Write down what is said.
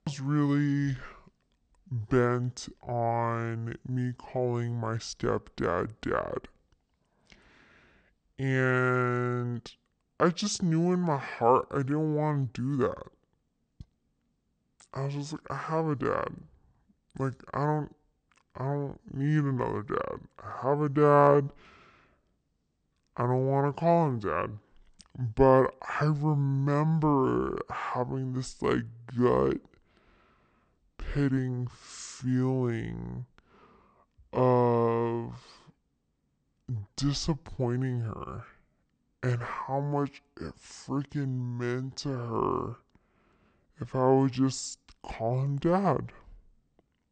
was really bent on me calling my stepdad dad. And I just knew in my heart I didn't want to do that. I was just like I have a dad. Like I don't I don't need another dad. I have a dad. I don't want to call him dad. But I remember having this like gut-pitting feeling of disappointing her and how much it freaking meant to her if I would just call him dad.